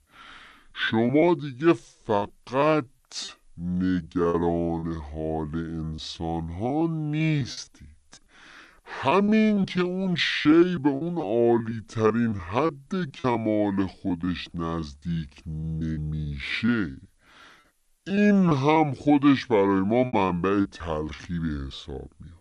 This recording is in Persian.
شما دیگه فقط نگران حال انسان ها نیستید همین که اون شی به اون عالی ترین حد کمال خودش نزدیک نمیشه این هم خودش برای ما منبع تلخی به حساب